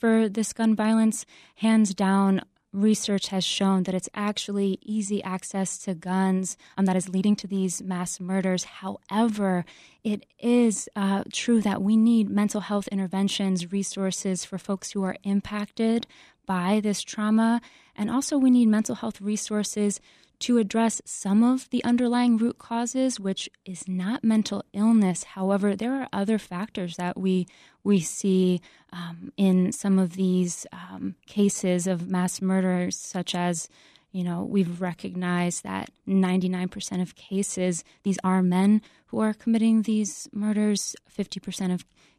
for this gun violence, hands down. Research has shown that it's actually easy access to guns um, that is leading to these mass murders. However, it is uh, true that we need mental health interventions, resources for folks who are impacted by this trauma, and also we need mental health resources. To address some of the underlying root causes, which is not mental illness. However, there are other factors that we we see um, in some of these um, cases of mass murders, such as you know we've recognized that 99% of cases these are men who are committing these murders. 50% of